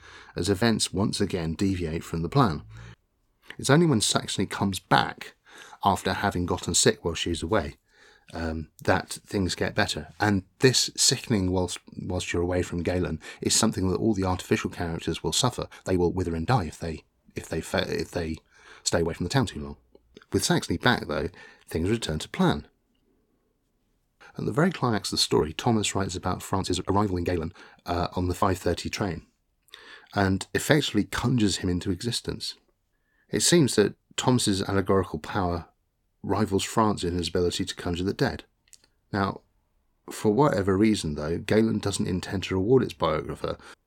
as events once again deviate from the plan it's only when saxony comes back after having gotten sick while she's away um, that things get better, and this sickening, whilst whilst you're away from Galen, is something that all the artificial characters will suffer. They will wither and die if they if they fa- if they stay away from the town too long. With Saxony back, though, things return to plan. At the very climax of the story, Thomas writes about France's arrival in Galen uh, on the five thirty train, and effectively conjures him into existence. It seems that Thomas's allegorical power. Rivals France in his ability to conjure the dead. Now, for whatever reason, though, Galen doesn't intend to reward its biographer,